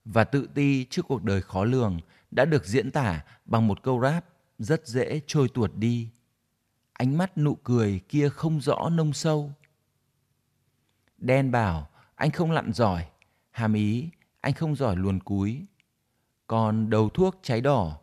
và tự ti trước cuộc đời khó lường đã được diễn tả bằng một câu rap rất dễ trôi tuột đi. Ánh mắt nụ cười kia không rõ nông sâu. Đen bảo anh không lặn giỏi, hàm ý anh không giỏi luồn cúi. Còn đầu thuốc cháy đỏ